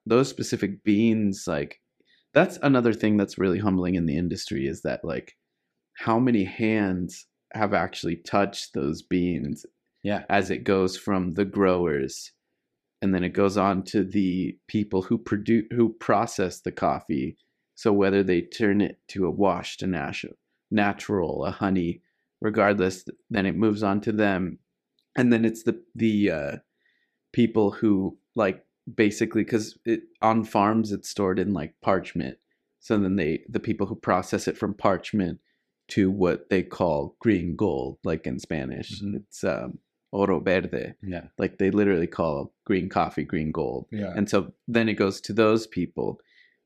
those specific beans, like that's another thing that's really humbling in the industry, is that like how many hands have actually touched those beans? Yeah, as it goes from the growers, and then it goes on to the people who produce who process the coffee. So whether they turn it to a washed, a natural, a honey, regardless, then it moves on to them, and then it's the the uh, people who like basically, because it on farms it's stored in like parchment. So then they the people who process it from parchment to what they call green gold, like in Spanish, mm-hmm. it's um, oro verde. Yeah, like they literally call green coffee green gold. Yeah, and so then it goes to those people,